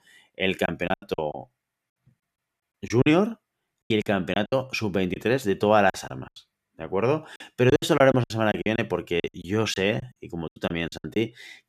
El campeonato Junior y el campeonato Sub-23 de todas las armas. ¿De acuerdo? Pero de esto lo haremos la semana que viene porque yo sé, y como tú también, Santi,